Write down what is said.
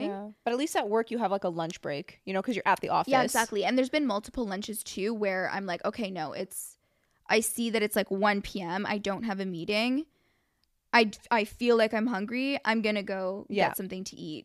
But at least at work, you have like a lunch break, you know, because you're at the office. Yeah, exactly. And there's been multiple lunches too where I'm like, okay, no, it's. I see that it's like 1 p.m. I don't have a meeting. I I feel like I'm hungry. I'm gonna go get something to